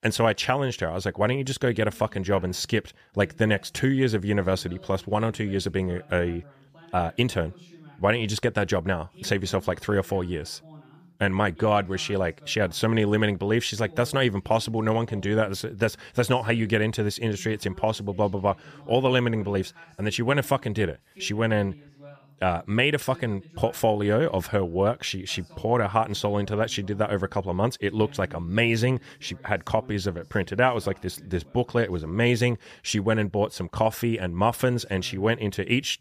And so I challenged her. I was like, "Why don't you just go get a fucking job and skip like the next two years of university plus one or two years of being a, a uh, intern? Why don't you just get that job now, and save yourself like three or four years?" And my God, was she like, she had so many limiting beliefs. She's like, "That's not even possible. No one can do that. That's that's, that's not how you get into this industry. It's impossible." Blah blah blah. All the limiting beliefs, and then she went and fucking did it. She went in. Uh, made a fucking portfolio of her work. She she poured her heart and soul into that. She did that over a couple of months. It looked like amazing. She had copies of it printed out. It was like this this booklet. It was amazing. She went and bought some coffee and muffins, and she went into each